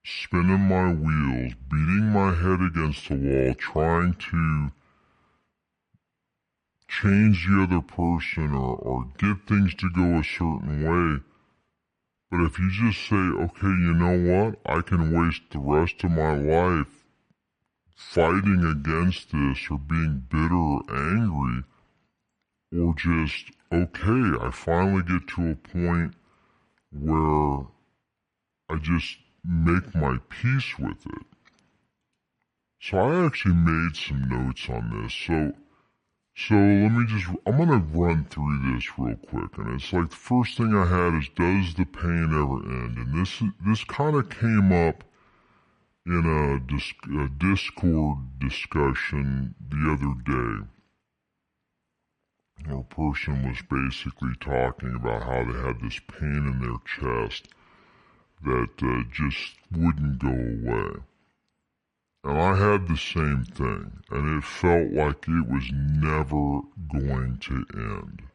spinning my wheels, beating my head against the wall, trying to. Change the other person or, or get things to go a certain way. But if you just say, okay, you know what? I can waste the rest of my life fighting against this or being bitter or angry, or just, okay, I finally get to a point where I just make my peace with it. So I actually made some notes on this. So, so let me just, I'm going to run through this real quick. And it's like the first thing I had is, does the pain ever end? And this, this kind of came up in a, a discord discussion the other day or person was basically talking about how they had this pain in their chest that uh, just wouldn't go away and i had the same thing and it felt like it was never going to end